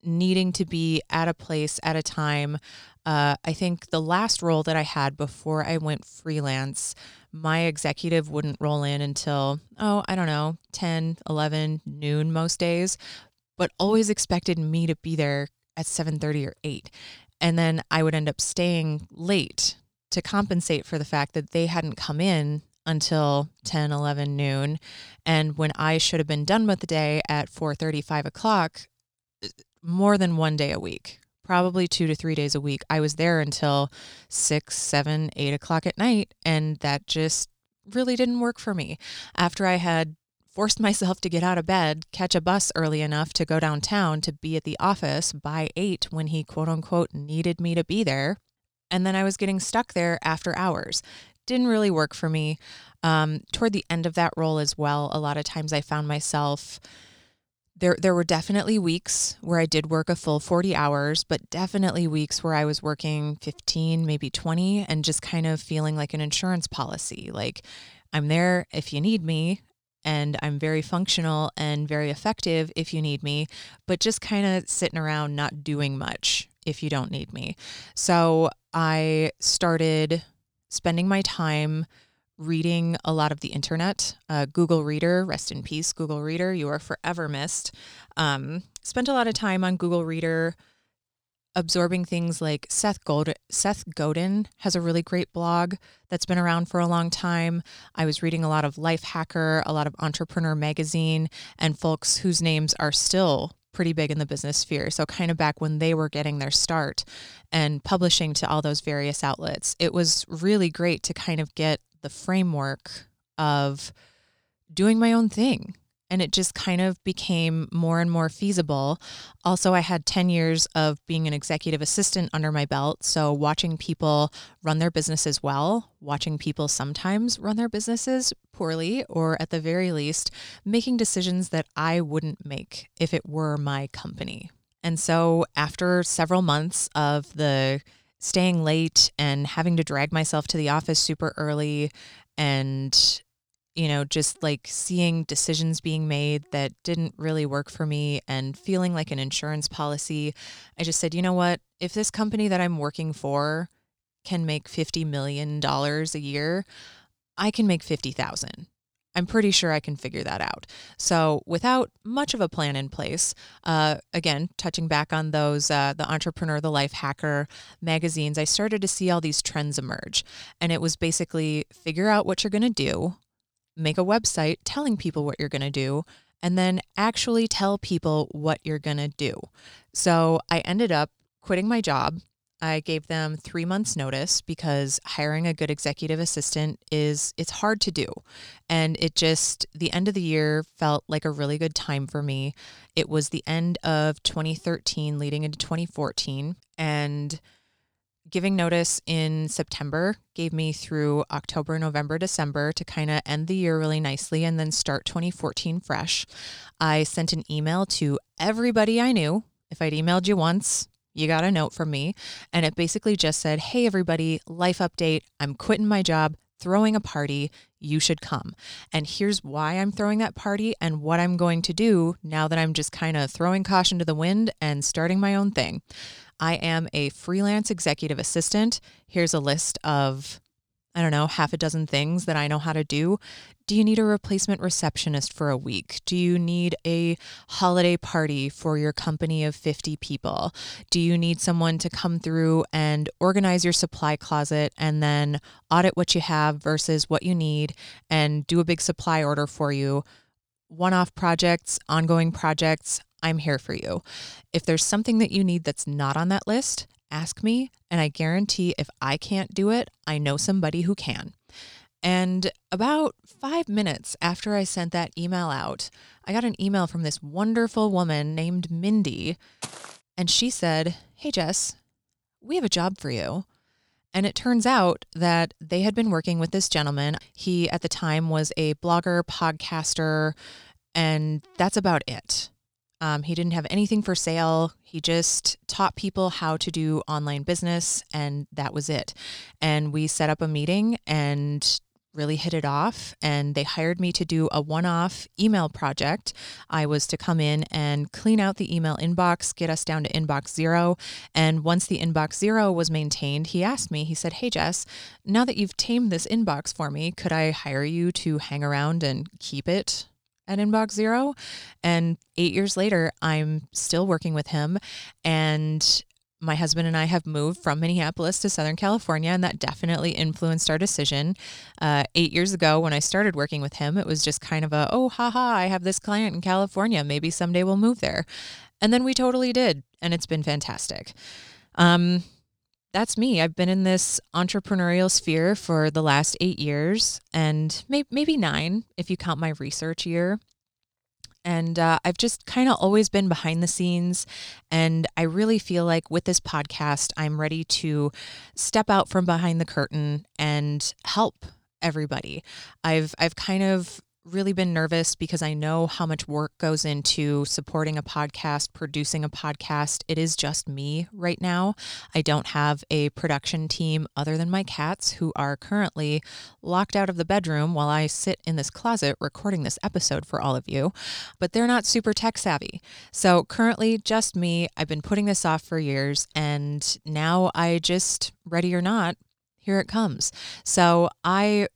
needing to be at a place at a time, uh, I think the last role that I had before I went freelance, my executive wouldn't roll in until, oh, I don't know, 10, 11, noon most days, but always expected me to be there at 7:30 or 8. And then I would end up staying late to compensate for the fact that they hadn't come in until 10, 11 noon. And when I should have been done with the day at four thirty, five o'clock, more than one day a week, probably two to three days a week, I was there until six, seven, eight o'clock at night. And that just really didn't work for me. After I had forced myself to get out of bed, catch a bus early enough to go downtown to be at the office by eight when he quote unquote needed me to be there, and then I was getting stuck there after hours. Didn't really work for me. Um, toward the end of that role as well, a lot of times I found myself. There, there were definitely weeks where I did work a full forty hours, but definitely weeks where I was working fifteen, maybe twenty, and just kind of feeling like an insurance policy. Like, I'm there if you need me. And I'm very functional and very effective if you need me, but just kind of sitting around not doing much if you don't need me. So I started spending my time reading a lot of the internet, uh, Google Reader, rest in peace, Google Reader, you are forever missed. Um, spent a lot of time on Google Reader absorbing things like Seth Gold Seth Godin has a really great blog that's been around for a long time. I was reading a lot of life hacker, a lot of entrepreneur magazine and folks whose names are still pretty big in the business sphere. So kind of back when they were getting their start and publishing to all those various outlets. It was really great to kind of get the framework of doing my own thing. And it just kind of became more and more feasible. Also, I had 10 years of being an executive assistant under my belt. So, watching people run their businesses well, watching people sometimes run their businesses poorly, or at the very least, making decisions that I wouldn't make if it were my company. And so, after several months of the staying late and having to drag myself to the office super early, and you know just like seeing decisions being made that didn't really work for me and feeling like an insurance policy i just said you know what if this company that i'm working for can make 50 million dollars a year i can make 50,000 i'm pretty sure i can figure that out so without much of a plan in place uh, again touching back on those uh, the entrepreneur the life hacker magazines i started to see all these trends emerge and it was basically figure out what you're going to do make a website telling people what you're going to do and then actually tell people what you're going to do. So, I ended up quitting my job. I gave them 3 months notice because hiring a good executive assistant is it's hard to do. And it just the end of the year felt like a really good time for me. It was the end of 2013 leading into 2014 and Giving notice in September gave me through October, November, December to kind of end the year really nicely and then start 2014 fresh. I sent an email to everybody I knew. If I'd emailed you once, you got a note from me. And it basically just said, Hey, everybody, life update. I'm quitting my job, throwing a party. You should come. And here's why I'm throwing that party and what I'm going to do now that I'm just kind of throwing caution to the wind and starting my own thing. I am a freelance executive assistant. Here's a list of, I don't know, half a dozen things that I know how to do. Do you need a replacement receptionist for a week? Do you need a holiday party for your company of 50 people? Do you need someone to come through and organize your supply closet and then audit what you have versus what you need and do a big supply order for you? One off projects, ongoing projects. I'm here for you. If there's something that you need that's not on that list, ask me, and I guarantee if I can't do it, I know somebody who can. And about five minutes after I sent that email out, I got an email from this wonderful woman named Mindy, and she said, Hey, Jess, we have a job for you. And it turns out that they had been working with this gentleman. He, at the time, was a blogger, podcaster, and that's about it. Um, he didn't have anything for sale he just taught people how to do online business and that was it and we set up a meeting and really hit it off and they hired me to do a one-off email project i was to come in and clean out the email inbox get us down to inbox zero and once the inbox zero was maintained he asked me he said hey jess now that you've tamed this inbox for me could i hire you to hang around and keep it in box zero and eight years later i'm still working with him and my husband and i have moved from minneapolis to southern california and that definitely influenced our decision uh, eight years ago when i started working with him it was just kind of a oh ha i have this client in california maybe someday we'll move there and then we totally did and it's been fantastic um, that's me. I've been in this entrepreneurial sphere for the last eight years, and may- maybe nine if you count my research year. And uh, I've just kind of always been behind the scenes. And I really feel like with this podcast, I'm ready to step out from behind the curtain and help everybody. I've I've kind of. Really been nervous because I know how much work goes into supporting a podcast, producing a podcast. It is just me right now. I don't have a production team other than my cats who are currently locked out of the bedroom while I sit in this closet recording this episode for all of you, but they're not super tech savvy. So currently, just me. I've been putting this off for years and now I just, ready or not, here it comes. So I